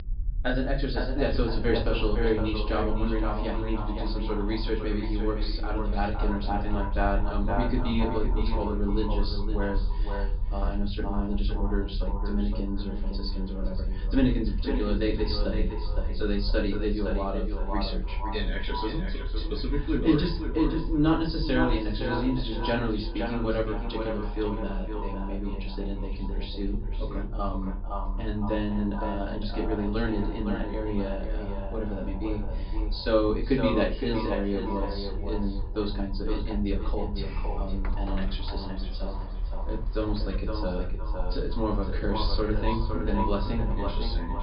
as an exorcist, yeah. So it's a very special, very niche job. I'm wondering if, yeah, he needed to do some sort of research. Maybe he works out of the Vatican or something like that, um, or he could be like what's called a religious, where uh, I know certain religious orders, like Dominicans or Franciscans or whatever. Dominicans in particular, they they study, so they study. They do a lot of research in exorcisms, specifically, or it just it, not necessarily in exorcisms. Just generally speaking, whatever particular field that they may be interested in, they can pursue. Okay. Um, and then uh, and just get really learned in that area uh, whatever that may be so it could be that his area was in those kinds of in, in the occult um and in exorcisms itself it's almost like it's a, it's a it's more of a curse sort of thing than a blessing interesting